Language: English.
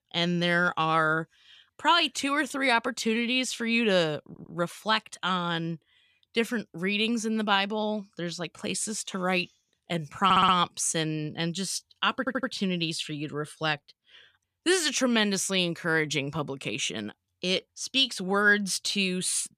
and there are probably two or three opportunities for you to reflect on different readings in the Bible. There's like places to write and prompts and and just opportunities for you to reflect. This is a tremendously encouraging publication. It speaks words to